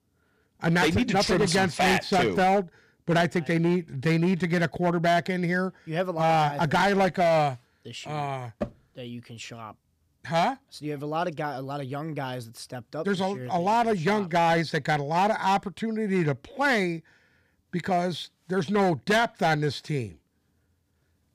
Uh, not they need to, to nothing trim against Nate but I think right. they need they need to get a quarterback in here. You have a lot uh, of a guy like uh, this year uh that you can shop huh So you have a lot of guys, a lot of young guys that stepped up. There's this a, year a lot of stopped. young guys that got a lot of opportunity to play because there's no depth on this team